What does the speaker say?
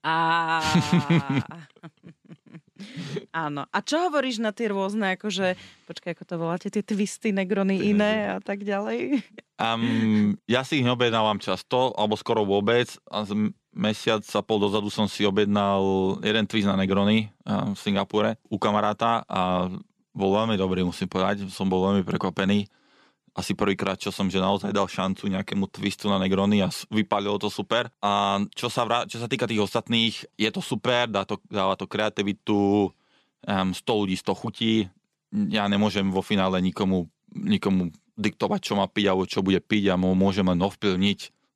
Ah. Áno. A čo hovoríš na tie rôzne, akože, počkaj, ako to voláte, tie twisty, negrony iné a tak ďalej? Um, ja si ich neobjednávam často, alebo skoro vôbec. A z mesiac a pol dozadu som si objednal jeden twist na negrony v Singapúre u kamaráta a bol veľmi dobrý, musím povedať, som bol veľmi prekvapený. Asi prvýkrát, čo som, že naozaj dal šancu nejakému twistu na negrony a vypadlo to super. A čo sa, vrá, čo sa týka tých ostatných, je to super, dáva to, dá to kreativitu, um, 100 ľudí, 100 chutí. Ja nemôžem vo finále nikomu, nikomu diktovať, čo má piť, alebo čo bude piť a ja môžem len ovplyvniť